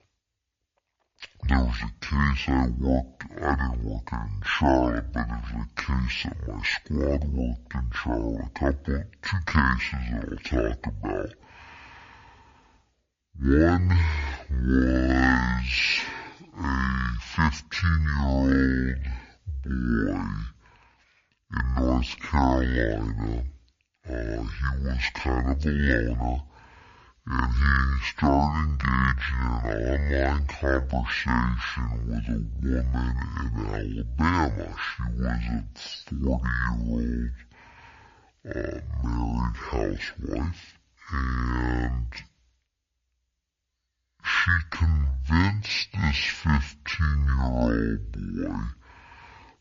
there was a case i worked. i didn't work it in charlotte, but there's a case that my squad worked in charlotte a couple two cases that i'll talk about. one was a 15-year-old boy in north carolina. Uh, he was kind of a loner, and he started engaging in an online conversation with a woman in alabama. she was a 40-year-old. Uh, married housewife, and she convinced this 15 year old boy